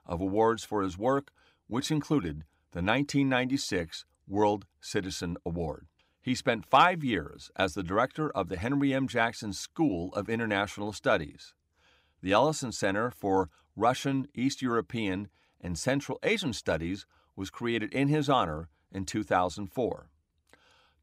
of awards for his work, which included the 1996 World Citizen Award. He spent five years as the director of the Henry M. Jackson School of International Studies, the Ellison Center for. Russian, East European, and Central Asian Studies was created in his honor in